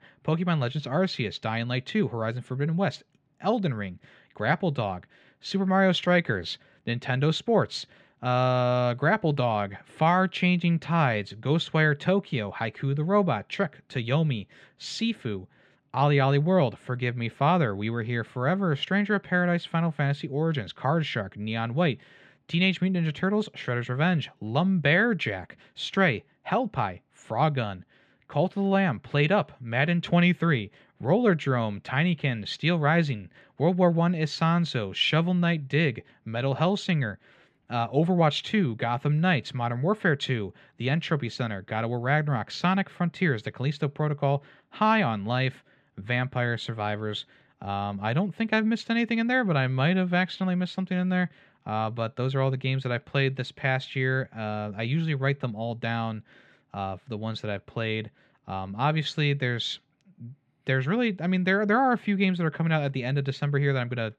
Pokemon Legends Arceus, Dying Light 2, Horizon Forbidden West, Elden Ring, Grapple Dog, Super Mario Strikers, Nintendo Sports, uh, Grapple Dog, Far Changing Tides, Ghostwire Tokyo, Haiku the Robot, Trek, Toyomi, Sifu, Ali Ali World, Forgive Me Father, We Were Here Forever, Stranger of Paradise, Final Fantasy Origins, Card Shark, Neon White, Teenage Mutant Ninja Turtles, Shredder's Revenge, Lumberjack, Jack, Stray, Hellpie, Frog Gun, Cult of the Lamb, Played Up, Madden 23, Rollerdrome, Drome, Tinykin, Steel Rising, World War One, Isanzo, Shovel Knight Dig, Metal Hellsinger, uh, Overwatch 2, Gotham Knights, Modern Warfare 2, The Entropy Center, God of War Ragnarok, Sonic Frontiers, The Callisto Protocol, High on Life, Vampire Survivors. Um, I don't think I've missed anything in there, but I might have accidentally missed something in there. Uh, but those are all the games that I have played this past year. Uh, I usually write them all down uh, for the ones that I've played. Um, obviously, there's there's really I mean there there are a few games that are coming out at the end of December here that I'm gonna